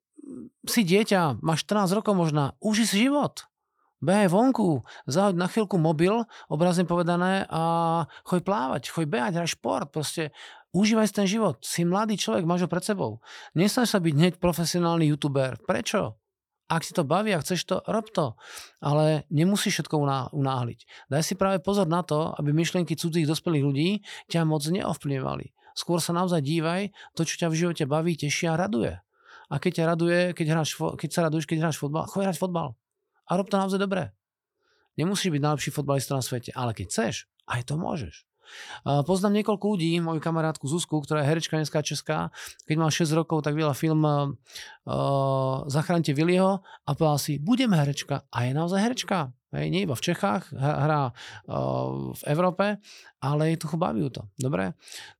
Si dieťa, máš 14 rokov možná, už si život. Behaj vonku, zahoď na chvíľku mobil, obrazne povedané, a choď plávať, choď behať, šport, proste Užívaj si ten život. Si mladý človek, máš ho pred sebou. Nesnaž sa byť hneď profesionálny youtuber. Prečo? Ak si to baví a chceš to, rob to. Ale nemusíš všetko unáhliť. Daj si práve pozor na to, aby myšlenky cudzých dospelých ľudí ťa moc neovplyvňovali. Skôr sa naozaj dívaj, to, čo ťa v živote baví, teší a raduje. A keď ťa raduje, keď, hráš, keď sa raduješ, keď hráš fotbal, choď hrať fotbal. A rob to naozaj dobre. Nemusíš byť najlepší fotbalista na svete, ale keď chceš, aj to môžeš. Poznám niekoľko ľudí, moju kamarátku Zuzku, ktorá je herečka dneska česká. Keď mal 6 rokov, tak byla film uh, Zachránite Viliho a povedal si, budem herečka. A je naozaj herečka. Hej. nie iba v Čechách, hrá uh, v Európe, ale je trochu baví u to. Dobre?